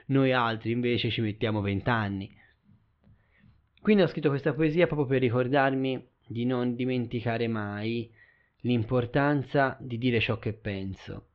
noi altri invece ci mettiamo vent'anni. Quindi ho scritto questa poesia proprio per ricordarmi di non dimenticare mai l'importanza di dire ciò che penso,